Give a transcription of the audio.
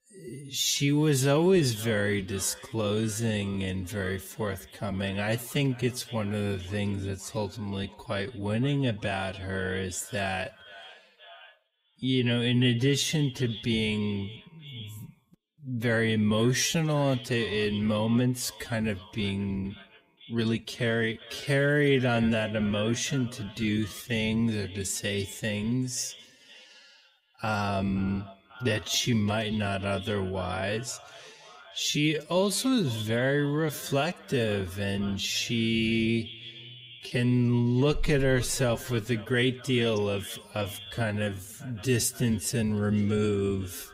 She was always very disclosing and very forthcoming. I think it's one of the things that's ultimately quite winning about her is that, you know, in addition to being very emotional and to, in moments kind of being really carried carried on that emotion to do things or to say things um, that she might not otherwise, she also is very reflective and she can look at herself with a great deal of of kind of distance and remove.